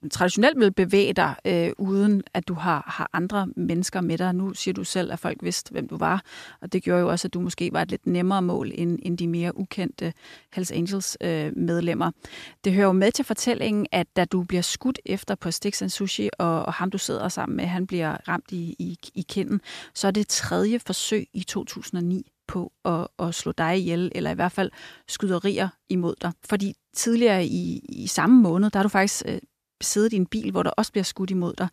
Traditionelt vil bevæge dig, øh, uden at du har har andre mennesker med dig. Nu siger du selv, at folk vidste, hvem du var. Og det gjorde jo også, at du måske var et lidt nemmere mål end, end de mere ukendte Hells Angels øh, medlemmer. Det hører jo med til fortællingen, at da du bliver skudt efter på Stixen Sushi, og, og ham du sidder sammen med, han bliver ramt i, i, i kinden, så er det tredje forsøg i 2009 at slå dig ihjel, eller i hvert fald skyderier imod dig. Fordi tidligere i, i samme måned, der er du faktisk øh, siddet i en bil, hvor der også bliver skudt imod dig.